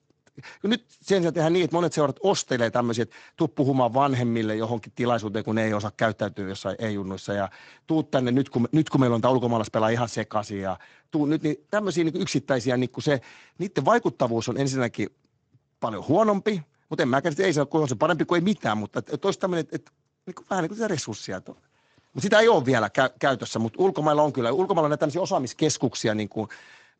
nyt sen sijaan niin, että monet seurat ostelee tämmöisiä, että tuu puhumaan vanhemmille johonkin tilaisuuteen, kun ne ei osaa käyttäytyä jossain ei-junnuissa ja tuu tänne nyt, kun, me, nyt kun meillä on tämä ulkomailla pelaa ihan sekaisin ja tuu nyt, niin tämmöisiä niin kuin yksittäisiä, niin kuin se, niiden vaikuttavuus on ensinnäkin paljon huonompi, mutta en mä käsit, ei se on se parempi kuin ei mitään, mutta että että, että, niin kuin vähän niin kuin se resurssia, mutta sitä ei ole vielä kä- käytössä, mutta ulkomailla on kyllä. Ulkomailla on näitä osaamiskeskuksia, niin kuin,